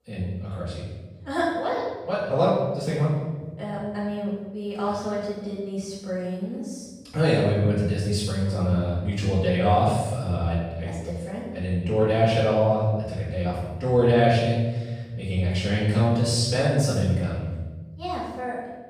in a car seat what what hello Just thing on uh, i mean we also went to disney springs oh yeah we we went to disney springs on a mutual day off i uh, i that's I, different i didn't door dash at all i took a day off from door dashing making extra income to spend some income yeah for